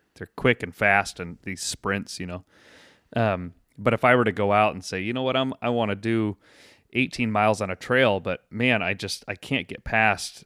they're quick and fast and these sprints, you know. Um, but if I were to go out and say, you know what, I'm I want to do eighteen miles on a trail, but man, I just I can't get past